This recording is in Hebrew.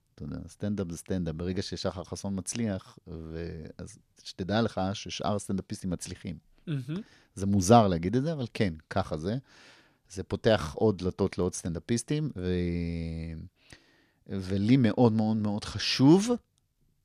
אתה יודע, סטנדאפ זה סטנדאפ, ברגע ששחר חסון מצליח, אז שתדע לך ששאר הסטנדאפיסטים מצליחים. Mm-hmm. זה מוזר להגיד את זה, אבל כן, ככה זה. זה פותח עוד דלתות לעוד סטנדאפיסטים, ו... ולי מאוד מאוד מאוד חשוב...